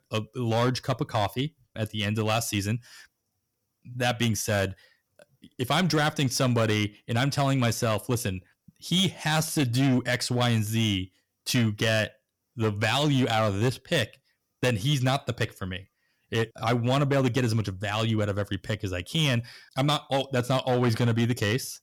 a large cup of coffee at the end of last season. That being said, if I'm drafting somebody and I'm telling myself, listen, he has to do X, Y, and Z to get the value out of this pick, then he's not the pick for me. It, I want to be able to get as much value out of every pick as I can. I'm not. All, that's not always going to be the case.